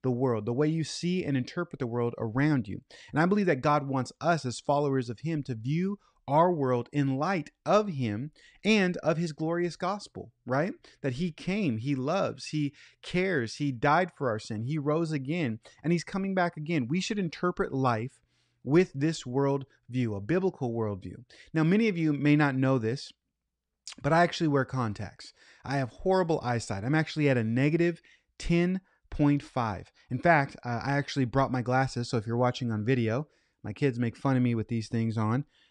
the world? The way you see and interpret the world around you. And I believe that God wants us, as followers of Him, to view. Our world in light of Him and of His glorious gospel, right? That He came, He loves, He cares, He died for our sin, He rose again, and He's coming back again. We should interpret life with this worldview, a biblical worldview. Now, many of you may not know this, but I actually wear contacts. I have horrible eyesight. I'm actually at a negative 10.5. In fact, I actually brought my glasses. So if you're watching on video, my kids make fun of me with these things on.